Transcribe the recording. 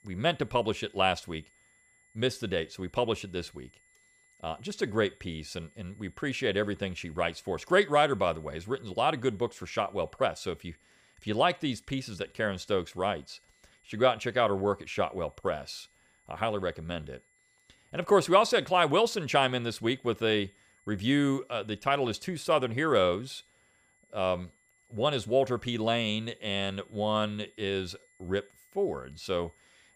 we meant to publish it last week, missed the date, so we published it this week. Uh, just a great piece, and and we appreciate everything she writes for us. Great writer, by the way, has written a lot of good books for Shotwell Press. So if you if you like these pieces that Karen Stokes writes, you should go out and check out her work at Shotwell Press. I highly recommend it. And of course, we also had Clyde Wilson chime in this week with a review. Uh, the title is Two Southern Heroes." Um, one is Walter P. Lane, and one is Rip Ford. So.